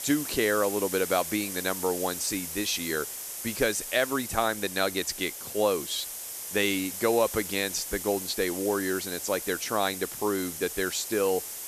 do care a little bit about being the number one seed this year because every time the Nuggets get close, they go up against the Golden State Warriors, and it's like they're trying to prove that they're still